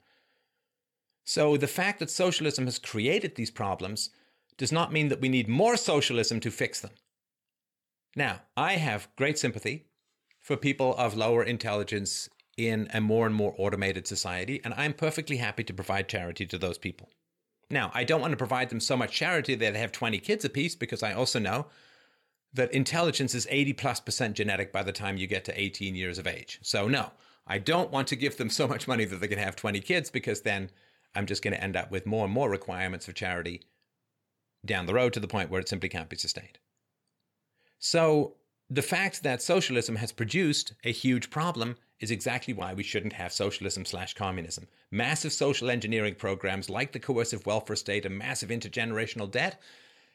So the fact that socialism has created these problems. Does not mean that we need more socialism to fix them. Now, I have great sympathy for people of lower intelligence in a more and more automated society, and I'm perfectly happy to provide charity to those people. Now, I don't want to provide them so much charity that they have 20 kids apiece, because I also know that intelligence is 80 plus percent genetic by the time you get to 18 years of age. So, no, I don't want to give them so much money that they can have 20 kids, because then I'm just going to end up with more and more requirements for charity. Down the road to the point where it simply can't be sustained. So, the fact that socialism has produced a huge problem is exactly why we shouldn't have socialism slash communism. Massive social engineering programs like the coercive welfare state and massive intergenerational debt